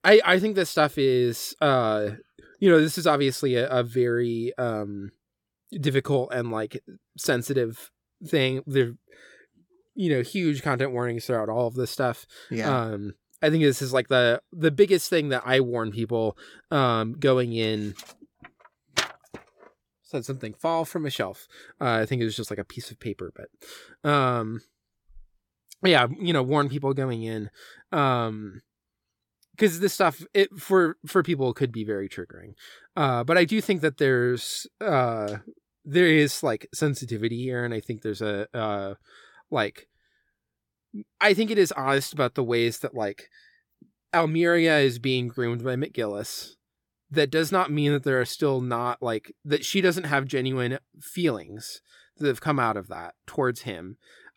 I I think this stuff is uh you know, this is obviously a, a very um difficult and like sensitive thing. There you know, huge content warnings throughout all of this stuff. Yeah. Um, I think this is like the, the biggest thing that I warn people um, going in said something fall from a shelf uh, I think it was just like a piece of paper but um yeah you know warn people going in um because this stuff it, for for people could be very triggering uh, but I do think that there's uh, there is like sensitivity here and I think there's a uh, like I think it is honest about the ways that like Almeria is being groomed by mcgillis that does not mean that there are still not like that she doesn't have genuine feelings that have come out of that towards him.